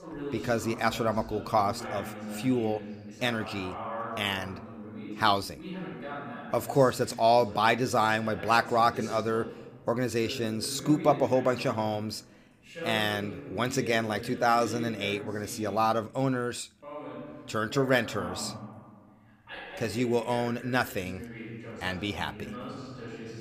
because the astronomical cost of fuel energy and housing of course it's all by design by blackrock and other organizations scoop up a whole bunch of homes and once again like 2008 we're going to see a lot of owners turn to renters because you will own nothing and be happy